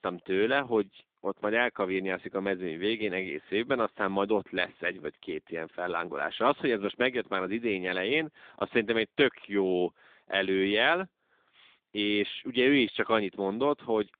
tőle, hogy ott majd elkavírnyászik a mezőny végén egész évben, aztán majd ott lesz egy vagy két ilyen fellángolása. Az, hogy ez most megjött már az idény elején, azt szerintem egy tök jó előjel. És ugye ő is csak annyit mondott, hogy